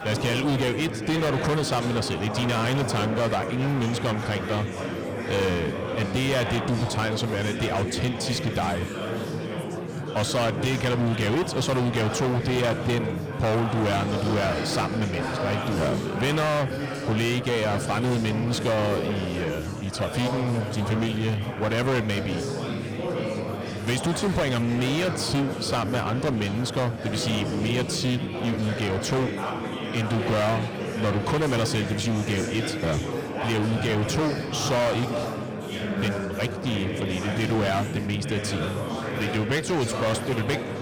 lad os kalde udgave 1, det er, når du kun er sammen med dig selv, ikke? dine egne tanker, og der er ingen mennesker omkring dig, øh, at det er det, du betegner som værende det autentiske dig og så det kalder vi udgave 1 og så er det udgave 2 det er den Paul du er når du er sammen med mennesker, ikke du er yeah. venner, kollegaer, fremmede mennesker i uh, i trafikken, din familie, whatever it may be. Hvis du tilbringer mere tid sammen med andre mennesker, det vil sige mere tid i udgave 2 end du gør, når du kun er med dig selv, det vil sige udgave 1. Yeah. Bliver udgave 2 så ikke den rigtige, fordi det er det du er det meste af tiden. Fordi det er jo begge to et spørgsmål. Det er vel